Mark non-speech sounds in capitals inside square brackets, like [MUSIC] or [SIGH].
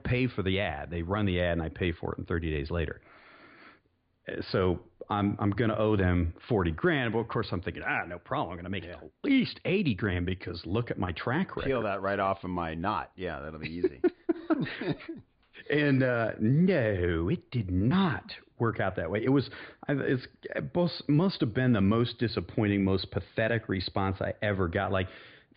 pay for the ad; they run the ad, and I pay for it in thirty days later. So I'm, I'm going to owe them forty grand. But of course, I'm thinking, ah, no problem. I'm going to make yeah. at least eighty grand because look at my track Peel record. Peel that right off of my knot. Yeah, that'll be easy. [LAUGHS] [LAUGHS] and uh, no, it did not. Work out that way. It was, it's, it must have been the most disappointing, most pathetic response I ever got. Like,